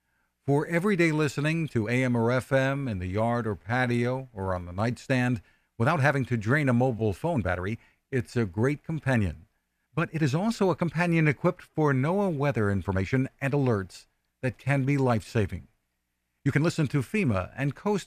For everyday listening to AM or FM in the yard or patio or on the nightstand without having to drain a mobile phone battery, it's a great companion. But it is also a companion equipped for NOAA weather information and alerts that can be life saving. You can listen to FEMA and